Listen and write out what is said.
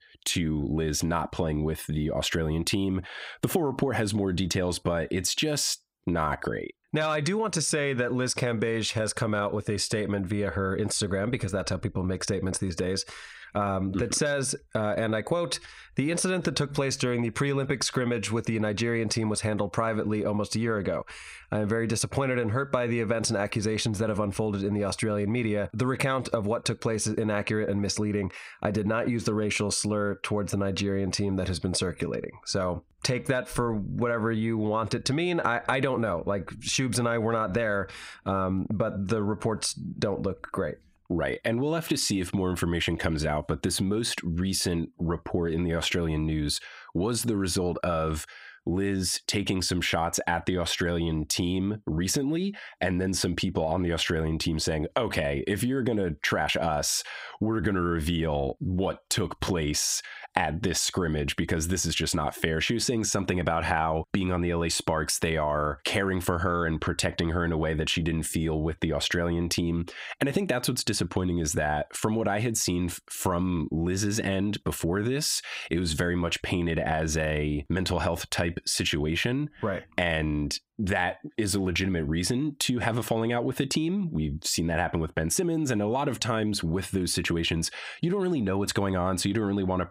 to Liz not playing with the Australian team. The full report has more details, but it's just not great. Now, I do want to say that Liz Cambage has come out with a statement via her Instagram because that's how people make statements these days. Um, that says, uh, and I quote, the incident that took place during the pre Olympic scrimmage with the Nigerian team was handled privately almost a year ago. I am very disappointed and hurt by the events and accusations that have unfolded in the Australian media. The recount of what took place is inaccurate and misleading. I did not use the racial slur towards the Nigerian team that has been circulating. So take that for whatever you want it to mean. I, I don't know. Like, Shubes and I were not there, um, but the reports don't look great. Right. And we'll have to see if more information comes out. But this most recent report in the Australian news was the result of Liz taking some shots at the Australian team recently, and then some people on the Australian team saying, OK, if you're going to trash us, we're going to reveal what took place. At this scrimmage, because this is just not fair. She was saying something about how being on the LA Sparks, they are caring for her and protecting her in a way that she didn't feel with the Australian team. And I think that's what's disappointing is that from what I had seen from Liz's end before this, it was very much painted as a mental health type situation. Right. And that is a legitimate reason to have a falling out with a team. We've seen that happen with Ben Simmons, and a lot of times with those situations, you don't really know what's going on, so you don't really want to